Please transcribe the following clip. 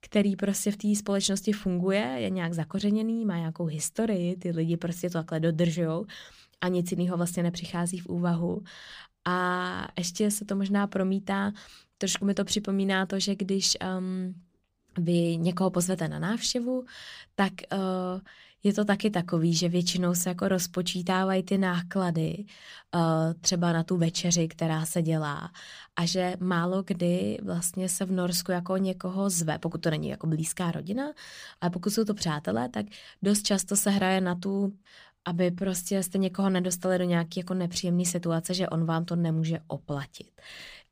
který prostě v té společnosti funguje, je nějak zakořeněný, má nějakou historii, ty lidi prostě to takhle dodržujou a nic jiného vlastně nepřichází v úvahu. A ještě se to možná promítá, trošku mi to připomíná to, že když um, vy někoho pozvete na návštěvu, tak je to taky takový, že většinou se jako rozpočítávají ty náklady, třeba na tu večeři, která se dělá a že málo kdy vlastně se v Norsku jako někoho zve, pokud to není jako blízká rodina, ale pokud jsou to přátelé, tak dost často se hraje na tu, aby prostě jste někoho nedostali do nějaké jako nepříjemný situace, že on vám to nemůže oplatit.